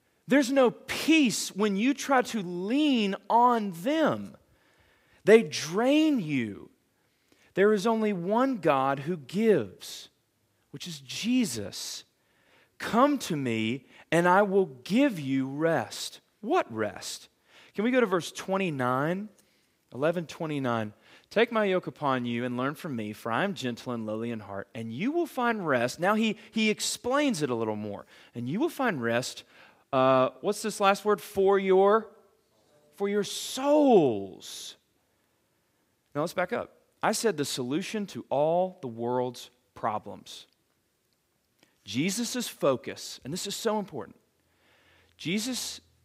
there's no peace when you try to lean on them they drain you there is only one god who gives which is jesus come to me and i will give you rest what rest can we go to verse 29? 11, 29 11:29 take my yoke upon you and learn from me for i'm gentle and lowly in heart and you will find rest now he, he explains it a little more and you will find rest uh, what's this last word for your, for your souls now let's back up i said the solution to all the world's problems jesus' focus and this is so important